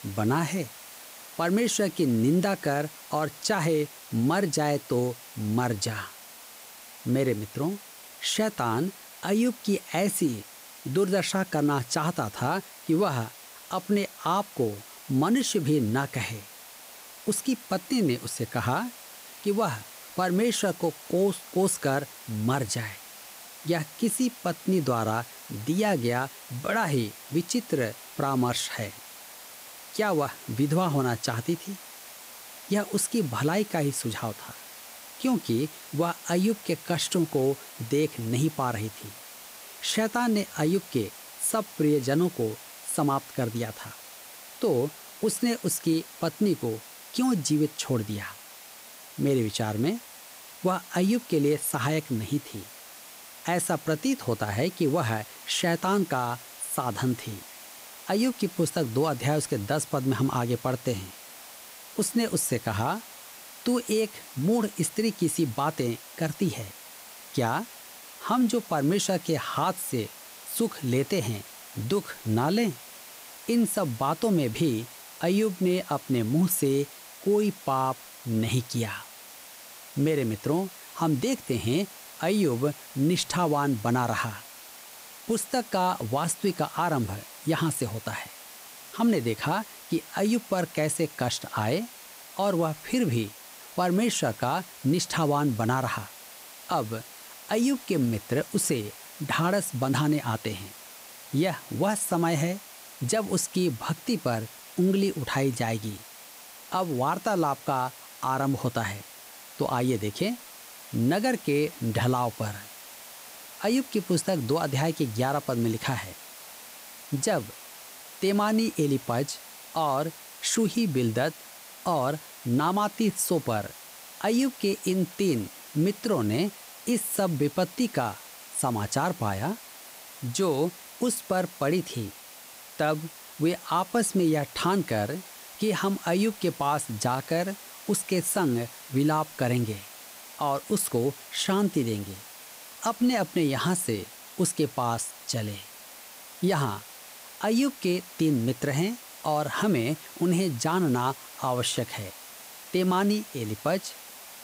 बना है परमेश्वर की निंदा कर और चाहे मर जाए तो मर जा मेरे मित्रों शैतान अयुब की ऐसी दुर्दशा करना चाहता था कि वह अपने आप को मनुष्य भी न कहे उसकी पत्नी ने उसे कहा कि वह परमेश्वर को कोस कोस कर मर जाए यह किसी पत्नी द्वारा दिया गया बड़ा ही विचित्र परामर्श है क्या वह विधवा होना चाहती थी यह उसकी भलाई का ही सुझाव था क्योंकि वह अयुब के कष्टों को देख नहीं पा रही थी शैतान ने अयुब के सब प्रियजनों को समाप्त कर दिया था तो उसने उसकी पत्नी को क्यों जीवित छोड़ दिया मेरे विचार में वह अयुब के लिए सहायक नहीं थी ऐसा प्रतीत होता है कि वह है शैतान का साधन थी अयुब की पुस्तक दो अध्याय उसके दस पद में हम आगे पढ़ते हैं उसने उससे कहा तू एक मूढ़ स्त्री की सी बातें करती है क्या हम जो परमेश्वर के हाथ से सुख लेते हैं दुख ना लें। इन सब बातों में भी अयुब ने अपने मुंह से कोई पाप नहीं किया मेरे मित्रों हम देखते हैं अयुब निष्ठावान बना रहा पुस्तक का वास्तविक आरंभ यहां से होता है हमने देखा कि अयुब पर कैसे कष्ट आए और वह फिर भी परमेश्वर का निष्ठावान बना रहा अब अयुब के मित्र उसे ढाड़स बंधाने आते हैं यह वह समय है जब उसकी भक्ति पर उंगली उठाई जाएगी अब वार्तालाप का आरंभ होता है तो आइए देखें नगर के ढलाव पर की पुस्तक दो अध्याय के ग्यारह पद में लिखा है जब तेमानी एलिपज और शुही बिलदत्त और नामाती सोपर अयुब के इन तीन मित्रों ने इस सब विपत्ति का समाचार पाया जो उस पर पड़ी थी तब वे आपस में यह ठान कर कि हम अयुब के पास जाकर उसके संग विलाप करेंगे और उसको शांति देंगे अपने अपने यहां से उसके पास चले यहाँ अयुब के तीन मित्र हैं और हमें उन्हें जानना आवश्यक है तेमानी एलिपज